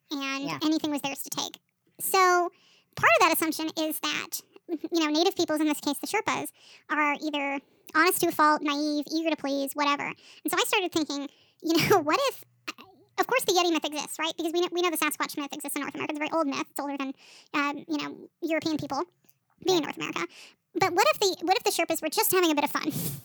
and yeah. anything was theirs to take. So. Part of that assumption is that, you know, native peoples in this case the Sherpas, are either honest to a fault, naive, eager to please, whatever. And so I started thinking, you know, what if? I, of course, the Yeti myth exists, right? Because we know we know the Sasquatch myth exists in North America. It's a very old myth. It's older than, um, you know, European people being okay. in North America. But what if the what if the Sherpas were just having a bit of fun?